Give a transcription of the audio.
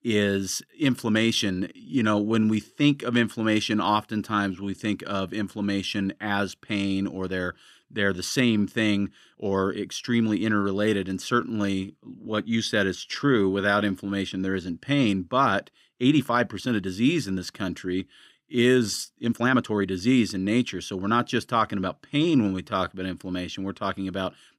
is inflammation you know when we think of inflammation oftentimes we think of inflammation as pain or they're they're the same thing or extremely interrelated and certainly what you said is true without inflammation there isn't pain but 85% of disease in this country is inflammatory disease in nature. So we're not just talking about pain when we talk about inflammation. We're talking about